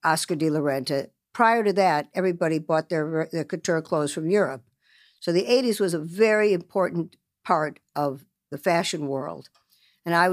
Oscar De La Renta. Prior to that, everybody bought their, their couture clothes from Europe. So the 80s was a very important part of the fashion world. And I